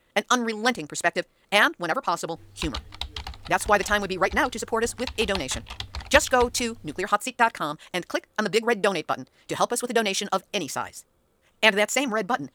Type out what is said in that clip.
an unrelenting perspective, and, whenever possible, humor. That's why the time would be right now to support us with a donation. Just go to nuclearhotseat.com and click on the big red donate button to help us with a donation of any size. And that same red button